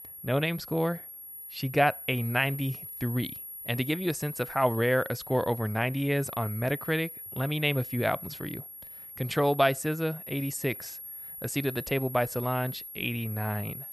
no name score she got a 93 and to give you a sense of how rare a score over 90 is on Metacritic, let me name a few albums for you: Control by SZA, 86; A Seat at the Table by Solange, 89.